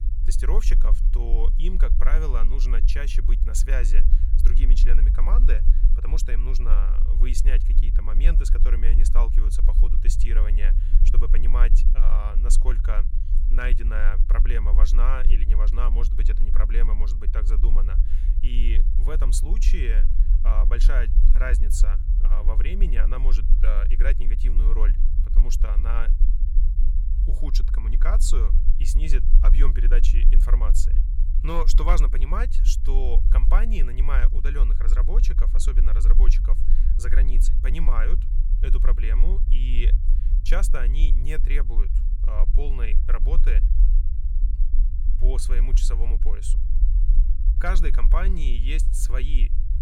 тестировщиков, то им, как правило, нужно чаще быть на связи с другими членами команды, потому что им нужно выяснять какие-то моменты, с которыми они сталкиваются по ходу тестирования, чтобы понимать, насколько найденная проблема важна или не важна. Может быть, это не проблема, может быть, так задумано. И в этом случае большая разница во времени, она может играть негативную роль потому что она ухудшит коммуникацию и снизит объем передачи информации. Но что важно понимать, что компании, нанимая удаленных разработчиков, особенно разработчиков за границей, понимают эту проблему, и часто они не требуют полной работы по своему часовому поясу. Каждой компании есть свои